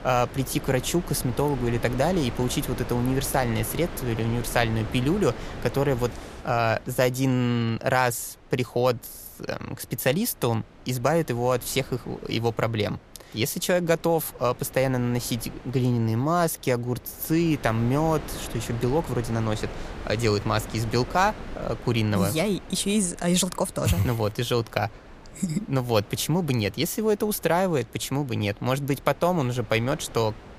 э, прийти к врачу, к косметологу или так далее, и получить вот это универсальное средство или универсальную пилюлю, которая вот э, за один раз приход с, э, к специалисту избавит его от всех их, его проблем. Если человек готов постоянно наносить глиняные маски, огурцы, там, мед, что еще белок вроде наносит, делают маски из белка куриного. Я еще из, из желтков тоже. Ну вот, из желтка. Ну вот, почему бы нет? Если его это устраивает, почему бы нет? Может быть, потом он уже поймет, что